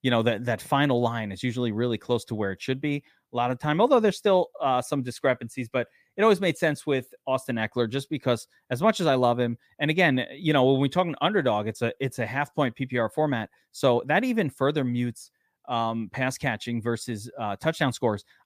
you know, that that final line is usually really close to where it should be a lot of time. Although there's still uh, some discrepancies, but it always made sense with Austin Eckler. Just because, as much as I love him, and again, you know, when we talk an underdog, it's a it's a half point PPR format, so that even further mutes um, pass catching versus uh, touchdown scores.